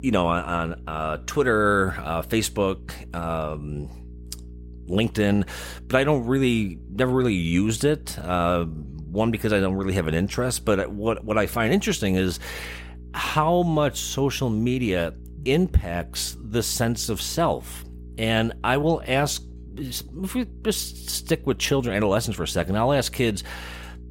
you know on, on uh Twitter, uh Facebook, um LinkedIn, but I don't really, never really used it. Uh, one, because I don't really have an interest. But what, what I find interesting is how much social media impacts the sense of self. And I will ask if we just stick with children, adolescents for a second, I'll ask kids,